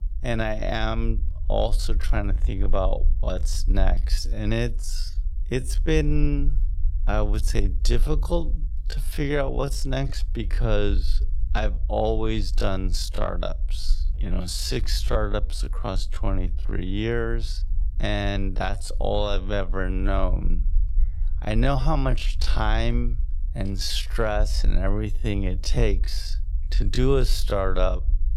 And I am also trying to think about what's next. And it's it's been I would say difficult to figure out what's next because I've always done startups. You know, six startups across twenty three years, and that's all I've ever known. I know how much time and stress and everything it takes to do a startup,